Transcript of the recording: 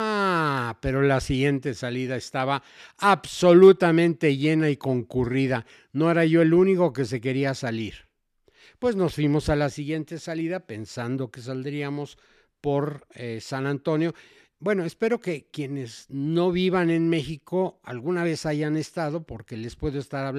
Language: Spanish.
pero la siguiente salida estaba absolutamente llena y concurrida. No era yo el único que se quería salir. Pues nos fuimos a la siguiente salida pensando que saldríamos por eh, San Antonio. Bueno, espero que quienes no vivan en México alguna vez hayan estado, porque les puedo estar